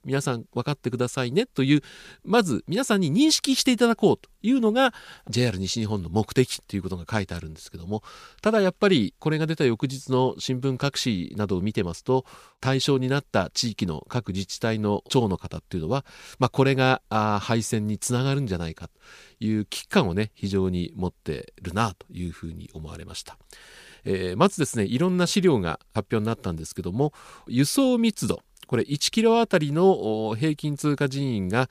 皆さん分かってくださいねというまず皆さんに認識していただこうというのが JR 西日本の目的ということが書いてあるんですけどもただやっぱりこれが出た翌日の新聞各紙などを見てますと対象になった地域の各自治体の長の方というのは、まあ、これがあ敗線につながるんじゃないかという危機感を、ね、非常に持ってるなというふうに思われました。えー、まずですねいろんな資料が発表になったんですけども輸送密度これ1キロあたりの平均通過人員が